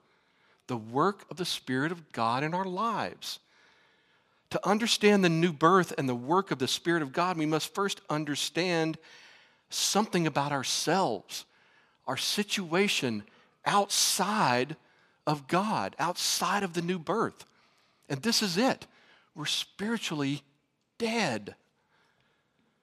the work of the Spirit of God in our lives. To understand the new birth and the work of the Spirit of God, we must first understand something about ourselves, our situation outside of God, outside of the new birth. And this is it we're spiritually dead.